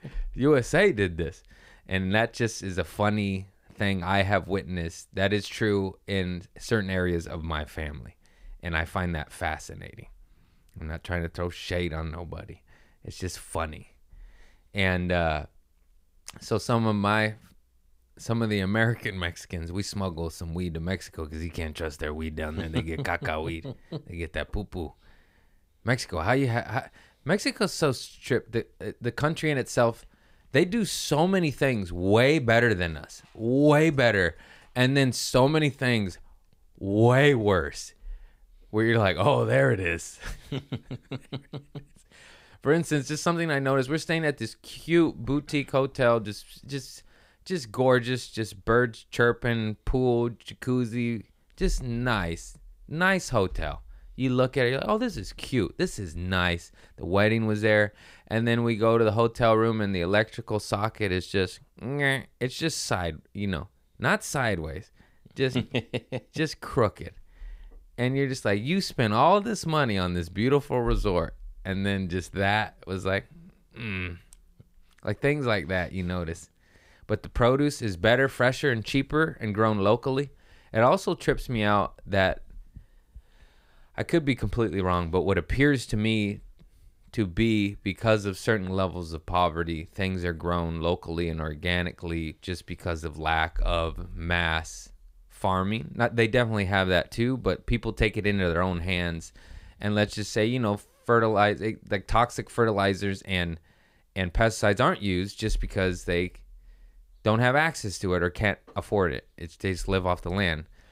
USA did this." And that just is a funny thing I have witnessed. That is true in certain areas of my family. And I find that fascinating. I'm not trying to throw shade on nobody. It's just funny, and uh, so some of my, some of the American Mexicans, we smuggle some weed to Mexico because you can't trust their weed down there. They get cacao weed. they get that poo poo. Mexico, how you? Ha- how- Mexico's so stripped. The, uh, the country in itself, they do so many things way better than us, way better, and then so many things way worse. Where you're like, oh there it is. For instance, just something I noticed we're staying at this cute boutique hotel, just just just gorgeous, just birds chirping, pool, jacuzzi. Just nice. Nice hotel. You look at it, you're like, Oh, this is cute. This is nice. The wedding was there. And then we go to the hotel room and the electrical socket is just Nyeh. it's just side you know, not sideways, just just crooked. And you're just like you spend all this money on this beautiful resort, and then just that was like, mm. like things like that you notice. But the produce is better, fresher, and cheaper, and grown locally. It also trips me out that I could be completely wrong, but what appears to me to be because of certain levels of poverty, things are grown locally and organically just because of lack of mass. Farming. Not they definitely have that too, but people take it into their own hands and let's just say, you know, fertilize like toxic fertilizers and and pesticides aren't used just because they don't have access to it or can't afford it. It's they just live off the land.